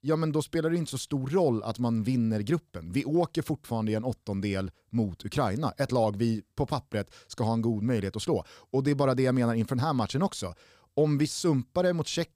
ja men då spelar det inte så stor roll att man vinner gruppen. Vi åker fortfarande i en åttondel mot Ukraina. Ett lag vi på pappret ska ha en god möjlighet att slå. Och det är bara det jag menar inför den här matchen också. Om vi sumpar det mot